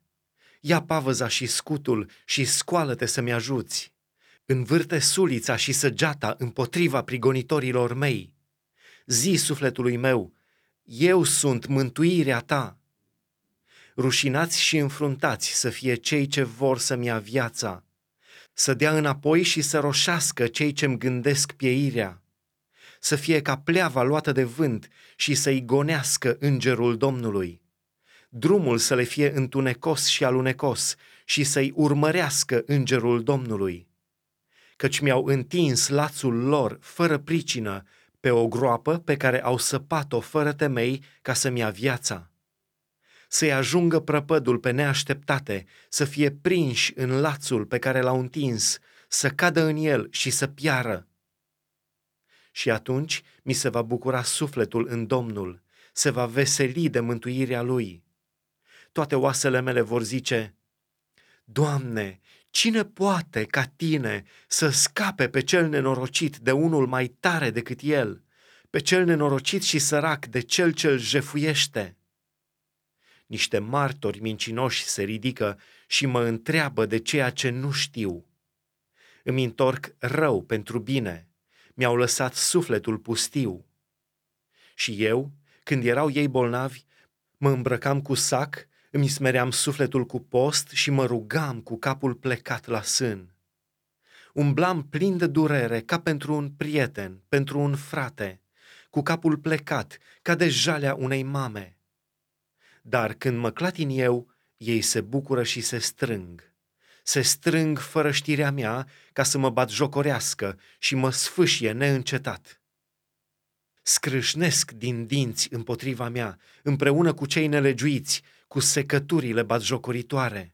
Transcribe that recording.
Ia pavăza și scutul și scoală-te să-mi ajuți, învârte sulița și săgeata împotriva prigonitorilor mei. Zi sufletului meu, eu sunt mântuirea ta. Rușinați și înfruntați să fie cei ce vor să-mi ia viața. Să dea înapoi și să roșească cei ce-mi gândesc pieirea. Să fie ca pleava luată de vânt și să-i gonească îngerul Domnului. Drumul să le fie întunecos și alunecos și să-i urmărească îngerul Domnului. Căci mi-au întins lațul lor, fără pricină, pe o groapă pe care au săpat-o fără temei ca să-mi ia viața să-i ajungă prăpădul pe neașteptate, să fie prinși în lațul pe care l-au întins, să cadă în el și să piară. Și atunci mi se va bucura sufletul în Domnul, se va veseli de mântuirea lui. Toate oasele mele vor zice, Doamne, cine poate ca tine să scape pe cel nenorocit de unul mai tare decât el, pe cel nenorocit și sărac de cel ce-l jefuiește? niște martori mincinoși se ridică și mă întreabă de ceea ce nu știu. Îmi întorc rău pentru bine, mi-au lăsat sufletul pustiu. Și eu, când erau ei bolnavi, mă îmbrăcam cu sac, îmi smeream sufletul cu post și mă rugam cu capul plecat la sân. Umblam plin de durere ca pentru un prieten, pentru un frate, cu capul plecat ca de jalea unei mame. Dar când mă clatin eu, ei se bucură și se strâng. Se strâng fără știrea mea ca să mă bat jocorească și mă sfâșie neîncetat. Scrâșnesc din dinți împotriva mea, împreună cu cei nelegiuiți, cu secăturile batjocoritoare.